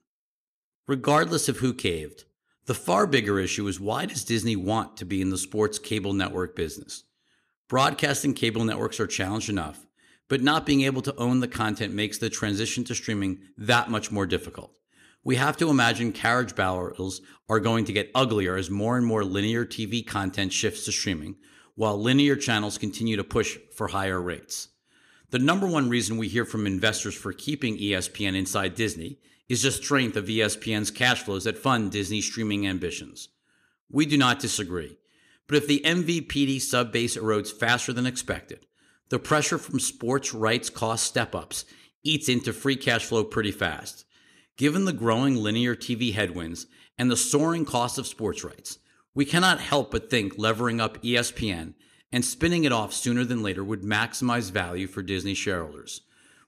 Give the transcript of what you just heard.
Regardless of who caved, the far bigger issue is why does Disney want to be in the sports cable network business? Broadcasting cable networks are challenged enough. But not being able to own the content makes the transition to streaming that much more difficult. We have to imagine carriage barrels are going to get uglier as more and more linear TV content shifts to streaming, while linear channels continue to push for higher rates. The number one reason we hear from investors for keeping ESPN inside Disney is the strength of ESPN's cash flows that fund Disney's streaming ambitions. We do not disagree. But if the MVPD sub base erodes faster than expected, the pressure from sports rights cost step ups eats into free cash flow pretty fast. Given the growing linear TV headwinds and the soaring cost of sports rights, we cannot help but think levering up ESPN and spinning it off sooner than later would maximize value for Disney shareholders.